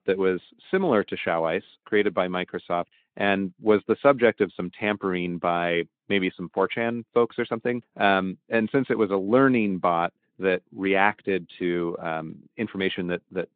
that was similar to ShouIce, created by Microsoft, and was the subject of some tampering by maybe some 4chan folks or something. Um, and since it was a learning bot. That reacted to um, information that, that